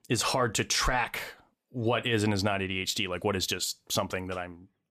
is hard to track what is and is not ADHD like what is just something that I'm